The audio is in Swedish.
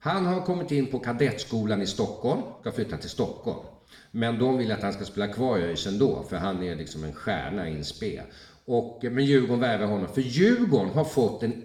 Han har kommit in på kadettskolan i Stockholm, ska flytta till Stockholm. Men de vill att han ska spela kvar i ÖIS då. för han är liksom en stjärna i en spe. Och Men Djurgården värver honom för Djurgården har fått en